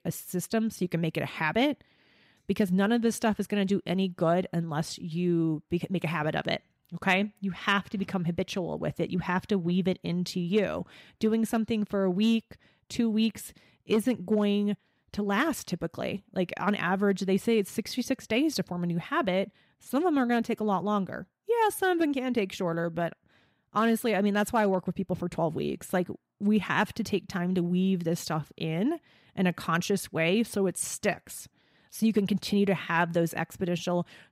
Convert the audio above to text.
a system so you can make it a habit because none of this stuff is going to do any good unless you make a habit of it Okay. You have to become habitual with it. You have to weave it into you. Doing something for a week, two weeks isn't going to last typically. Like on average, they say it's 66 days to form a new habit. Some of them are going to take a lot longer. Yeah, some of them can take shorter. But honestly, I mean, that's why I work with people for 12 weeks. Like we have to take time to weave this stuff in in a conscious way so it sticks, so you can continue to have those exponential.